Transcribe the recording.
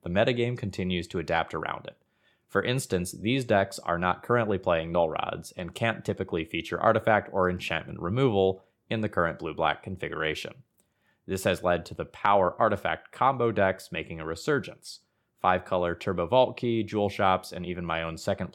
the metagame continues to adapt around it for instance these decks are not currently playing null rods and can't typically feature artifact or enchantment removal in the current blue-black configuration this has led to the power artifact combo decks making a resurgence Five color Turbo Vault key, jewel shops, and even my own second